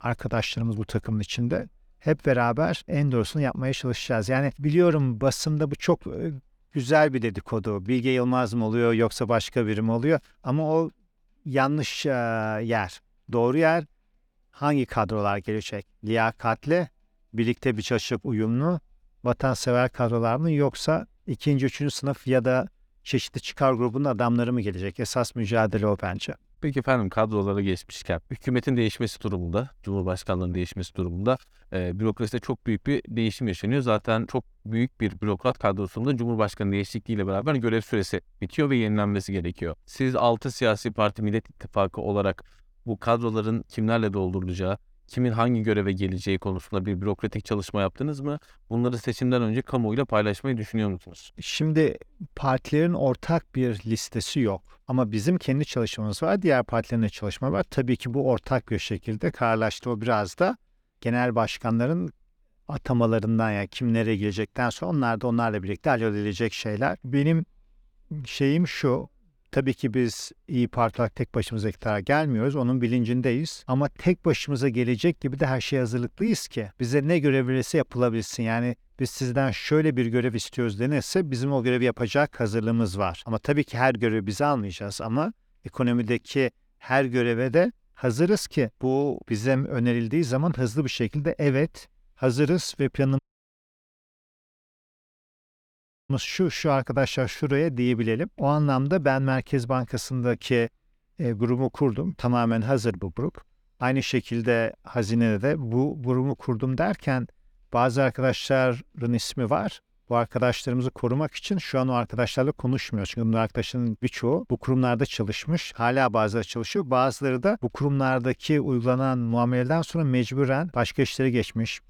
arkadaşlarımız bu takımın içinde. Hep beraber en doğrusunu yapmaya çalışacağız. Yani biliyorum basında bu çok güzel bir dedikodu. Bilge Yılmaz mı oluyor yoksa başka biri mi oluyor? Ama o yanlış yer, doğru yer hangi kadrolar gelecek? Liyakatle birlikte bir çalışacak uyumlu vatansever mı yoksa ikinci, üçüncü sınıf ya da çeşitli çıkar grubunun adamları mı gelecek? Esas mücadele o bence. Peki efendim kadrolara geçmişken hükümetin değişmesi durumunda, cumhurbaşkanının değişmesi durumunda e, bürokraside çok büyük bir değişim yaşanıyor. Zaten çok büyük bir bürokrat kadrosunda cumhurbaşkanı değişikliğiyle beraber görev süresi bitiyor ve yenilenmesi gerekiyor. Siz 6 siyasi parti millet ittifakı olarak bu kadroların kimlerle doldurulacağı, Kimin hangi göreve geleceği konusunda bir bürokratik çalışma yaptınız mı? Bunları seçimden önce kamuoyuyla paylaşmayı düşünüyor musunuz? Şimdi partilerin ortak bir listesi yok. Ama bizim kendi çalışmamız var, diğer partilerin de çalışma var. Tabii ki bu ortak bir şekilde kararlaştı. o biraz da genel başkanların atamalarından ya yani kimlere gelecekten sonra onlar da onlarla birlikte edilecek şeyler. Benim şeyim şu. Tabii ki biz iyi parlak tek başımıza iktidara gelmiyoruz. Onun bilincindeyiz. Ama tek başımıza gelecek gibi de her şey hazırlıklıyız ki bize ne görev yapılabilirsin. yapılabilsin. Yani biz sizden şöyle bir görev istiyoruz denirse bizim o görevi yapacak hazırlığımız var. Ama tabii ki her görevi bize almayacağız ama ekonomideki her göreve de hazırız ki bu bize önerildiği zaman hızlı bir şekilde evet hazırız ve planımız şu şu arkadaşlar şuraya diyebilelim. O anlamda ben Merkez Bankası'ndaki e, grubu kurdum. Tamamen hazır bu grup. Aynı şekilde hazinede de bu grubu kurdum derken bazı arkadaşların ismi var. Bu arkadaşlarımızı korumak için şu an o arkadaşlarla konuşmuyor. Çünkü bu arkadaşların birçoğu bu kurumlarda çalışmış. Hala bazıları çalışıyor. Bazıları da bu kurumlardaki uygulanan muameleden sonra mecburen başka işlere geçmiş.